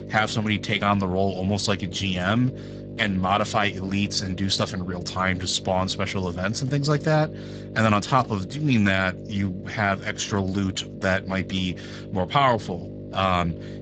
have somebody take on the role almost like a GM and modify elites and do stuff in real time to spawn special events and things like that. And then on top of doing that, you have extra loot that might be more powerful. Um,